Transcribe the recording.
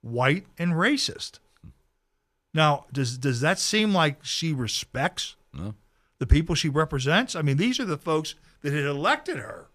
white and racist now does does that seem like she respects no. the people she represents i mean these are the folks that had elected her